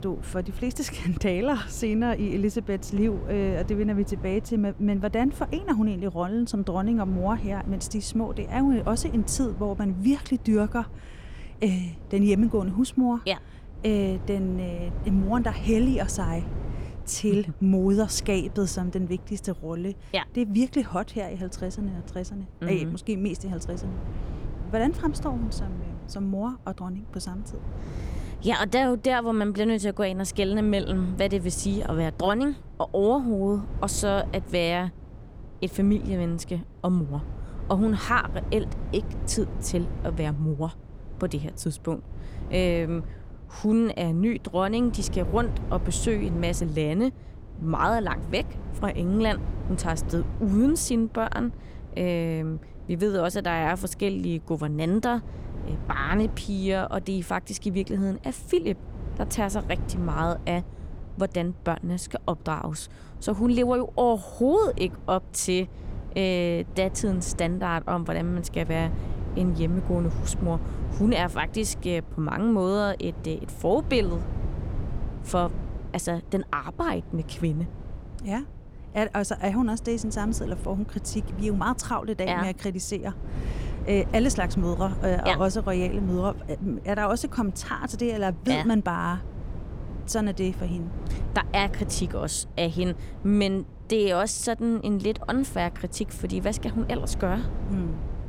for de fleste skandaler senere i Elisabeths liv, og det vender vi tilbage til. Men hvordan forener hun egentlig rollen som dronning og mor her, mens de er små? Det er jo også en tid, hvor man virkelig dyrker øh, den hjemmegående husmor, ja. øh, den øh, mor, der helliger sig til moderskabet som den vigtigste rolle. Ja. Det er virkelig hot her i 50'erne og 60'erne, mm-hmm. af, måske mest i 50'erne. Hvordan fremstår hun som, øh, som mor og dronning på samme tid? Ja, og der er jo der, hvor man bliver nødt til at gå ind og skælne mellem, hvad det vil sige at være dronning og overhovedet, og så at være et familiemenneske og mor. Og hun har reelt ikke tid til at være mor på det her tidspunkt. Øhm, hun er ny dronning. De skal rundt og besøge en masse lande, meget langt væk fra England. Hun tager sted uden sine børn. Øhm, vi ved også, at der er forskellige guvernanter barnepiger, og det er faktisk i virkeligheden af Philip, der tager sig rigtig meget af, hvordan børnene skal opdrages. Så hun lever jo overhovedet ikke op til øh, datidens standard om, hvordan man skal være en hjemmegående husmor. Hun er faktisk øh, på mange måder et, øh, et forbillede for altså, den arbejdende kvinde. Ja, og er, altså, er hun også det i sin samtid, eller får hun kritik? Vi er jo meget travle i dag ja. med at kritisere alle slags mødre, og ja. også royale mødre. Er der også kommentar til det, eller ved ja. man bare, sådan er det for hende? Der er kritik også af hende, men det er også sådan en lidt åndfærdig kritik, fordi hvad skal hun ellers gøre?